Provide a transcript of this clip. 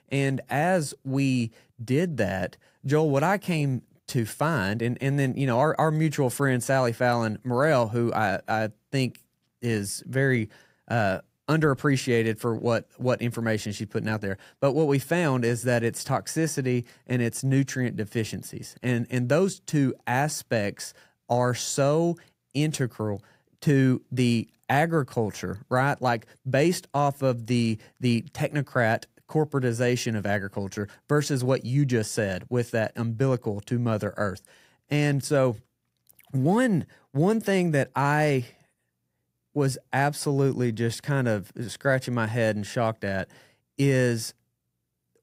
And as we did that, Joel, what I came to find, and and then you know our our mutual friend Sally Fallon Morell, who I I think is very. uh, underappreciated for what, what information she's putting out there. But what we found is that it's toxicity and it's nutrient deficiencies. And and those two aspects are so integral to the agriculture, right? Like based off of the the technocrat corporatization of agriculture versus what you just said with that umbilical to Mother Earth. And so one one thing that I was absolutely just kind of scratching my head and shocked at is